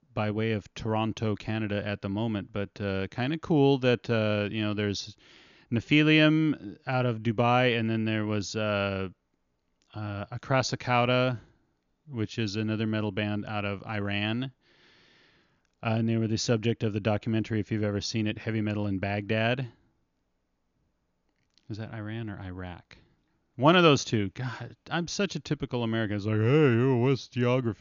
by way of Toronto, Canada, at the moment. But uh, kind of cool that uh, you know there's Nephilim out of Dubai, and then there was uh, uh, Akrasakota, which is another metal band out of Iran, uh, and they were the subject of the documentary. If you've ever seen it, Heavy Metal in Baghdad. Is that Iran or Iraq? One of those two. God, I'm such a typical American. It's like, hey, what's